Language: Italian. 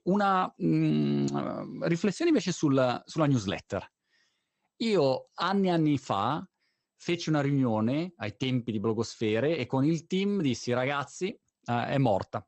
una um, riflessione invece sulla, sulla newsletter. Io, anni e anni fa, feci una riunione ai tempi di Blogosfere e con il team dissi: ragazzi, uh, è morta